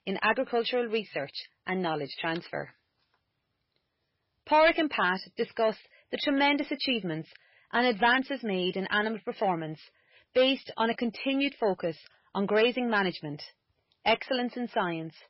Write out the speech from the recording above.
in agricultural research and knowledge transfer porrick and pat discuss the tremendous achievements and advances made in animal performance based on a continued focus on grazing management Excellence in science